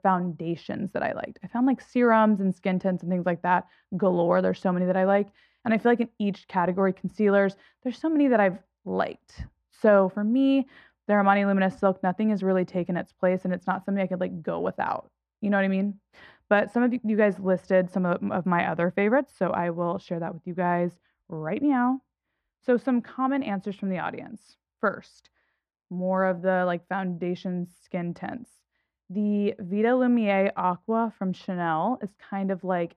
foundations that I liked. I found like serums and skin tints and things like that galore. There's so many that I like. And I feel like in each category, concealers, there's so many that I've liked. So for me, the Armani Luminous Silk, nothing has really taken its place and it's not something I could like go without. You know what I mean? But some of you guys listed some of my other favorites. So I will share that with you guys right now. So, some common answers from the audience. First, more of the like foundation skin tints. The Vita Lumiere Aqua from Chanel is kind of like